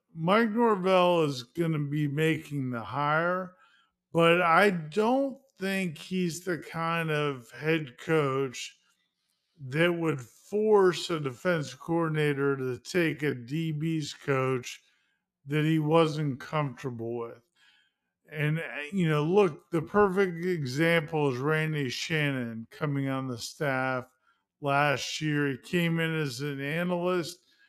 Mike Norvell is gonna be making the hire, but I don't think he's the kind of head coach. That would force a defensive coordinator to take a DB's coach that he wasn't comfortable with. And, you know, look, the perfect example is Randy Shannon coming on the staff last year. He came in as an analyst